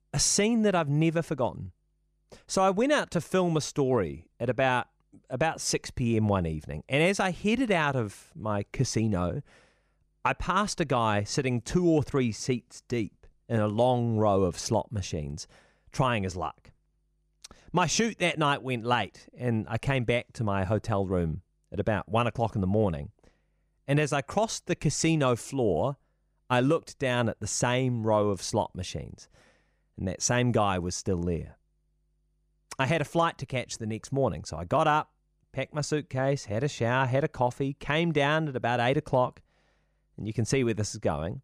a scene that i've never forgotten so i went out to film a story at about about 6 p.m one evening and as i headed out of my casino i passed a guy sitting two or three seats deep in a long row of slot machines trying his luck my shoot that night went late, and I came back to my hotel room at about one o'clock in the morning. And as I crossed the casino floor, I looked down at the same row of slot machines, and that same guy was still there. I had a flight to catch the next morning, so I got up, packed my suitcase, had a shower, had a coffee, came down at about eight o'clock, and you can see where this is going.